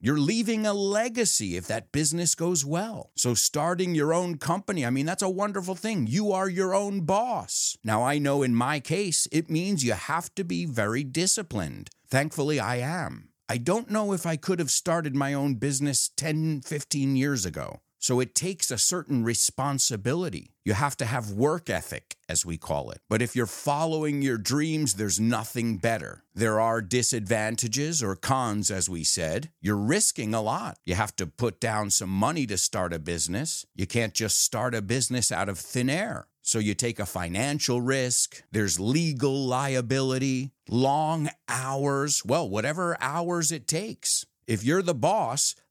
You're leaving a legacy if that business goes well. So, starting your own company, I mean, that's a wonderful thing. You are your own boss. Now, I know in my case, it means you have to be very disciplined. Thankfully, I am. I don't know if I could have started my own business 10, 15 years ago. So, it takes a certain responsibility. You have to have work ethic, as we call it. But if you're following your dreams, there's nothing better. There are disadvantages or cons, as we said. You're risking a lot. You have to put down some money to start a business. You can't just start a business out of thin air. So, you take a financial risk, there's legal liability, long hours, well, whatever hours it takes. If you're the boss,